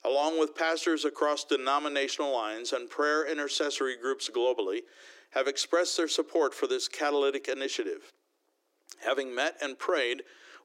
along with pastors across denominational lines and prayer intercessory groups globally, have expressed their support for this catalytic initiative. Having met and prayed